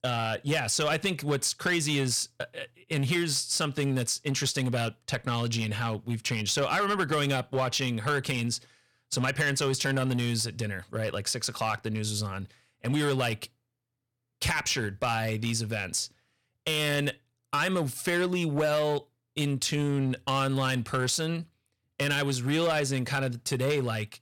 uh, yeah, so I think what's crazy is, and here's something that's interesting about technology and how we've changed. So I remember growing up watching hurricanes. So my parents always turned on the news at dinner, right? Like six o'clock, the news was on. and we were like captured by these events. And I'm a fairly well in tune online person. And I was realizing kind of today, like